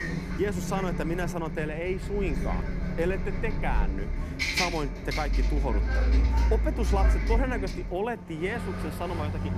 Jeesus sanoi, että minä sanon teille että ei suinkaan, elette te käänny. samoin te kaikki tuhodutte. Opetuslapset todennäköisesti oletti Jeesuksen sanoma jotakin